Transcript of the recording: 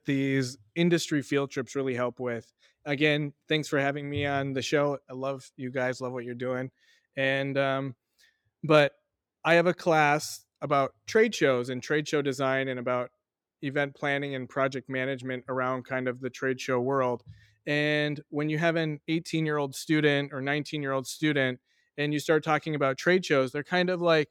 these industry field trips really help with. Again, thanks for having me on the show. I love you guys love what you're doing. And um, but i have a class about trade shows and trade show design and about event planning and project management around kind of the trade show world and when you have an 18 year old student or 19 year old student and you start talking about trade shows they're kind of